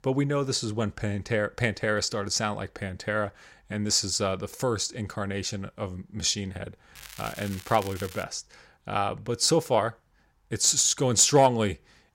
but we know this is when Pantera, Pantera started to sound like Pantera, and this is uh, the first incarnation of Machine Head, uh, and probably their best. Uh, but so far, it's going strongly